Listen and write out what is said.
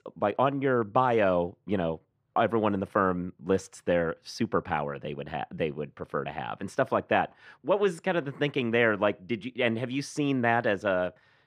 like on your bio you know everyone in the firm lists their superpower they would ha- they would prefer to have and stuff like that what was kind of the thinking there like did you and have you seen that as a